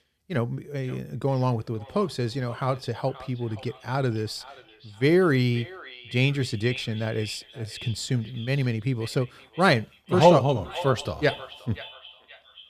You know, going along with the, what the Pope says, you know how to help people to get out of this very dangerous addiction that is has consumed many, many people. So, Ryan, first hold, off, on, hold on. First off, yeah,